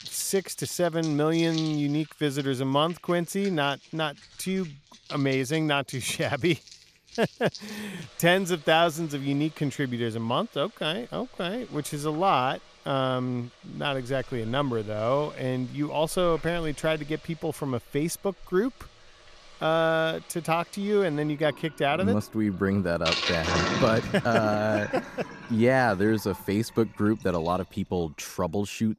6 to 7 million unique visitors a month, Quincy, not not too amazing, not too shabby. Tens of thousands of unique contributors a month. Okay. Okay, which is a lot um not exactly a number though and you also apparently tried to get people from a facebook group uh to talk to you and then you got kicked out of Unless it must we bring that up ben but uh yeah there's a facebook group that a lot of people troubleshoot